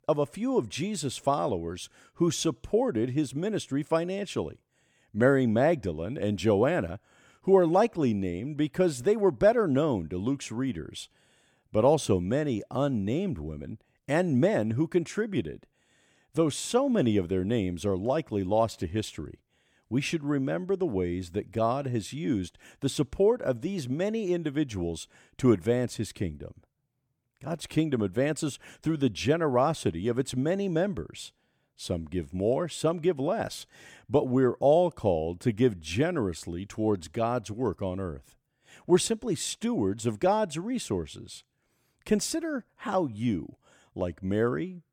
of a few of Jesus' followers who supported his ministry financially. Mary Magdalene and Joanna, who are likely named because they were better known to Luke's readers but also many unnamed women and men who contributed. Though so many of their names are likely lost to history, we should remember the ways that God has used the support of these many individuals to advance His kingdom. God's kingdom advances through the generosity of its many members. Some give more, some give less, but we're all called to give generously towards God's work on earth. We're simply stewards of God's resources. Consider how you, like Mary,